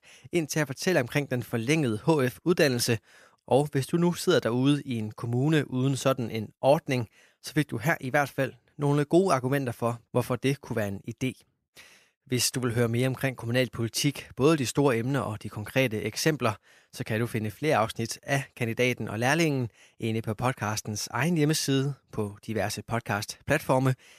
ind til at fortælle omkring den forlængede HF-uddannelse. Og hvis du nu sidder derude i en kommune uden sådan en ordning, så fik du her i hvert fald nogle gode argumenter for, hvorfor det kunne være en idé. Hvis du vil høre mere omkring kommunalpolitik, både de store emner og de konkrete eksempler, så kan du finde flere afsnit af Kandidaten og Lærlingen inde på podcastens egen hjemmeside på diverse podcast podcastplatforme,